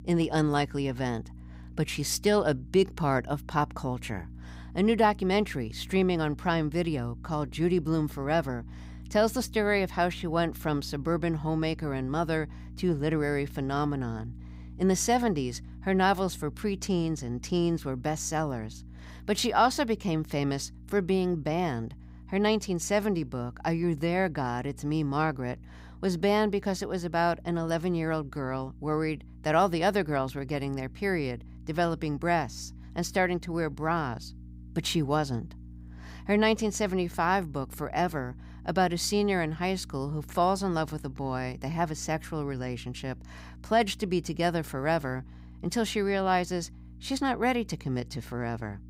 In the Unlikely Event. But she's still a big part of pop culture. A new documentary streaming on Prime Video called Judy Bloom Forever tells the story of how she went from suburban homemaker and mother to literary phenomenon. In the 70s, her novels for preteens and teens were bestsellers. But she also became famous for being banned. Her 1970 book, Are You There, God? It's Me, Margaret, was banned because it was about an 11 year old girl worried that all the other girls were getting their period, developing breasts, and starting to wear bras. But she wasn't. Her 1975 book, Forever, about a senior in high school who falls in love with a boy, they have a sexual relationship, pledged to be together forever, until she realizes she's not ready to commit to forever.